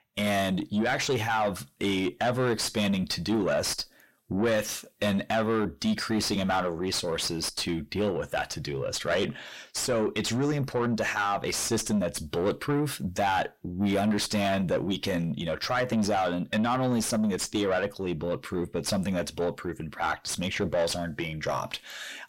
and you actually have a ever expanding to-do list. With an ever decreasing amount of resources to deal with that to do list, right? So it's really important to have a system that's bulletproof. That we understand that we can, you know, try things out, and, and not only something that's theoretically bulletproof, but something that's bulletproof in practice. Make sure balls aren't being dropped.